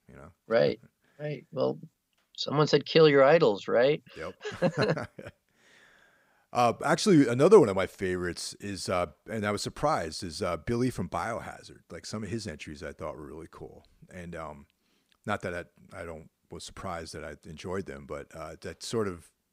you know. Right, right. Well, someone um, said, "Kill your idols," right? Yep. uh, actually, another one of my favorites is, uh, and I was surprised, is uh, Billy from Biohazard. Like some of his entries, I thought were really cool, and um, not that I I don't was surprised that i enjoyed them but uh that sort of